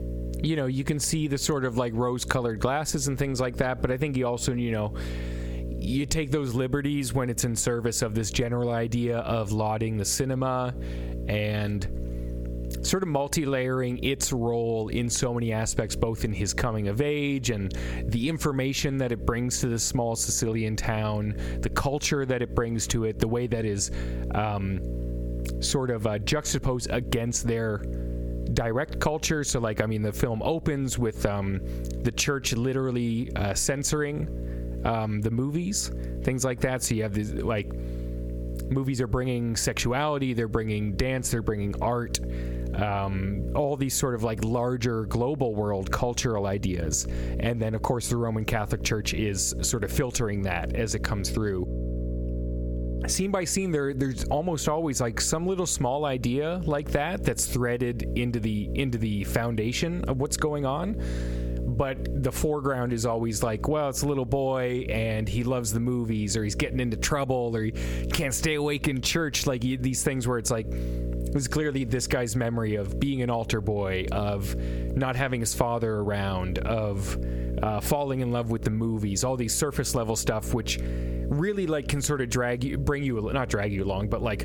you know you can see the sort of like rose colored glasses and things like that, but I think he also you know you take those liberties when it's in service of this general idea of lauding the cinema and sort of multi layering its role in so many aspects, both in his coming of age and the information that it brings to the small sicilian town the culture that it brings to it the way that is um sort of uh, juxtaposed against their direct culture so like i mean the film opens with um the church literally uh, censoring um the movies things like that so you have these like movies are bringing sexuality they're bringing dance they're bringing art um all these sort of like larger global world cultural ideas and then, of course, the Roman Catholic Church is sort of filtering that as it comes through. Scene by scene, there there's almost always like some little small idea like that that's threaded into the into the foundation of what's going on. But the foreground is always like, well, it's a little boy and he loves the movies, or he's getting into trouble, or he can't stay awake in church, like you, these things where it's like, it was clearly this guy's memory of being an altar boy, of not having his father around, of. Uh, falling in love with the movies, all these surface level stuff, which really like can sort of drag, you, bring you not drag you along, but like